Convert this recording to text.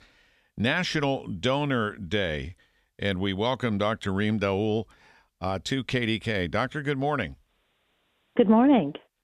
National Donor Day. And we welcome Dr. Reem Daul uh, to KDK. Doctor, good morning. Good morning.